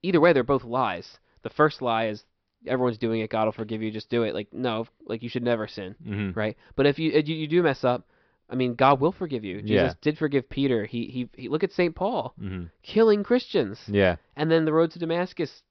either way they're both lies the first lie is Everyone's doing it. God will forgive you. Just do it. Like, no, like you should never sin, mm-hmm. right? But if you if you do mess up, I mean, God will forgive you. Jesus yeah. did forgive Peter. He, he he look at Saint Paul, mm-hmm. killing Christians, yeah, and then the road to Damascus.